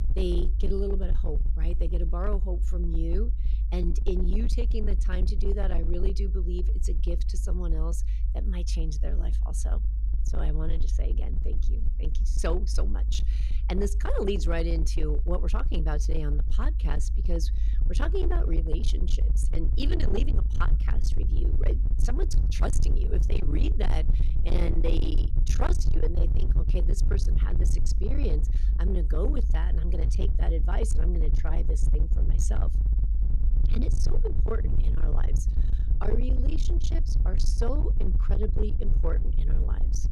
they get a little bit of hope right they get a borrow hope from you and in you taking the time to do that i really do believe it's a gift to someone else that might change their life also so, I wanted to say again, thank you. Thank you so, so much. And this kind of leads right into what we're talking about today on the podcast, because we're talking about relationships. And even in leaving a podcast review, right? Someone's trusting you. If they read that and they trust you and they think, okay, this person had this experience, I'm going to go with that and I'm going to take that advice and I'm going to try this thing for myself. And it's so important in our lives. Our relationships are so incredibly important in our lives.